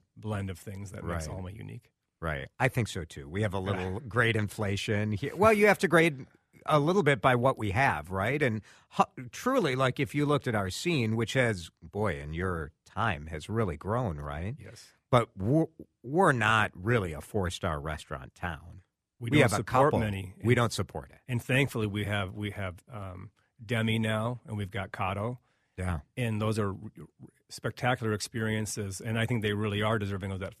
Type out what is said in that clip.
blend of things that right. makes Alma unique. Right, I think so too. We have a little great inflation. here. Well, you have to grade a little bit by what we have, right? And truly, like if you looked at our scene, which has boy, and your time has really grown, right? Yes, but we're, we're not really a four star restaurant town. We, we don't have support a many. We and, don't support it. And thankfully, we have we have um, Demi now, and we've got kato. Yeah. And those are re- re- spectacular experiences, and I think they really are deserving of that